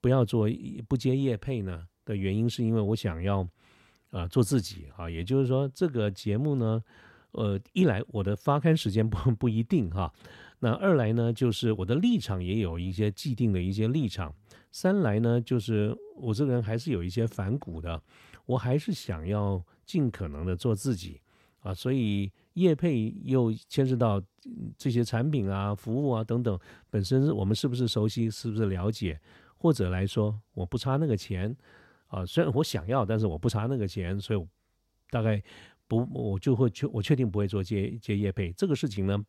不要做不接业配呢？的原因是因为我想要啊、呃、做自己啊、哦，也就是说这个节目呢。呃，一来我的发刊时间不不一定哈，那二来呢，就是我的立场也有一些既定的一些立场。三来呢，就是我这个人还是有一些反骨的，我还是想要尽可能的做自己啊。所以叶佩又牵涉到这些产品啊、服务啊等等，本身我们是不是熟悉，是不是了解，或者来说我不差那个钱啊，虽然我想要，但是我不差那个钱，所以大概。不，我就会确我确定不会做接接业配。这个事情呢